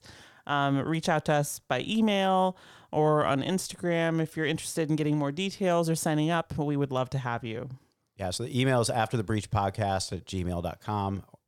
Um, reach out to us by email or on instagram if you're interested in getting more details or signing up we would love to have you yeah so the email is after the breach podcast at gmail.com